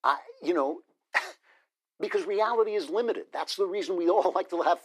i you know because reality is limited. That's the reason we all like to have